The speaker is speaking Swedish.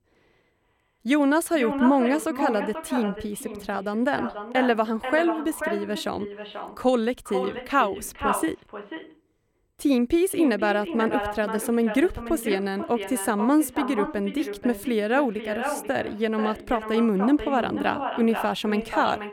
Jonas har gjort många så kallade teampiece-uppträdanden, eller vad han själv beskriver som kollektiv kaospoesi. Teampiece innebär att man uppträder som en grupp på scenen och tillsammans bygger upp en dikt med flera olika röster genom att prata i munnen på varandra, ungefär som en kör.